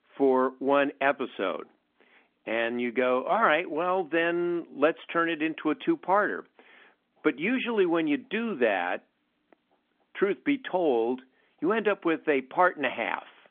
for one episode. And you go, all right, well, then let's turn it into a two parter. But usually, when you do that, truth be told, you end up with a part and a half